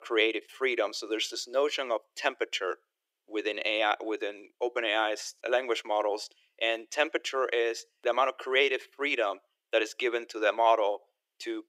creative freedom. So there's this notion of temperature within AI within open OpenAI's language models. And temperature is the amount of creative freedom that is given to the model to